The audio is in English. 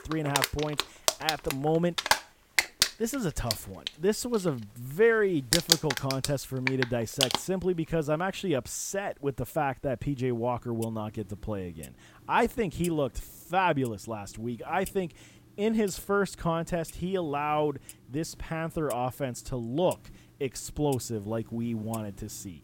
three and a half points at the moment. This is a tough one. This was a very difficult contest for me to dissect simply because I'm actually upset with the fact that PJ Walker will not get to play again. I think he looked fabulous last week. I think in his first contest, he allowed this Panther offense to look explosive like we wanted to see.